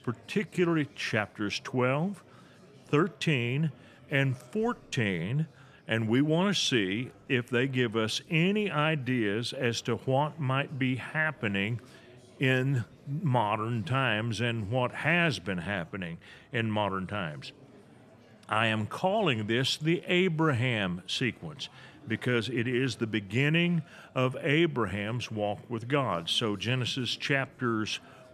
particularly chapters 12, 13, and 14. And we want to see if they give us any ideas as to what might be happening in modern times and what has been happening in modern times. I am calling this the Abraham sequence because it is the beginning of Abraham's walk with God. So Genesis chapters